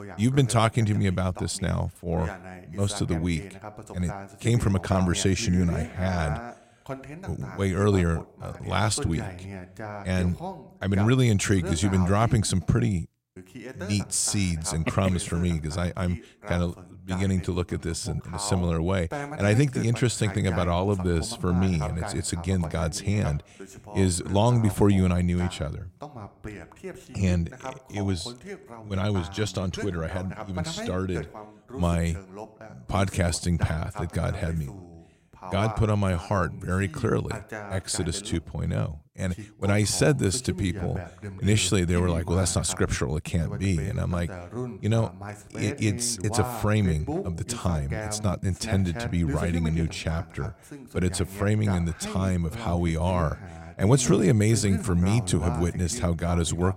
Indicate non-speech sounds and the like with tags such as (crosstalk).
You've been talking to me about this now for most of the week, and it came from a conversation you and I had way earlier uh, last week. And I've been really intrigued because you've been dropping some pretty neat seeds and crumbs (laughs) for me because I'm kind of beginning to look at this in, in a similar way. And I think the interesting thing about all of this for me, and it's it's again God's hand, is long before you and I knew each other, and it was when I was just on Twitter, I hadn't even started my podcasting path that God had me on. God put on my heart very clearly. Exodus 2.0. And when I said this to people, initially they were like, well that's not scriptural, it can't be. And I'm like, you know, it, it's it's a framing of the time. It's not intended to be writing a new chapter, but it's a framing in the time of how we are. And what's really amazing for me to have witnessed how God has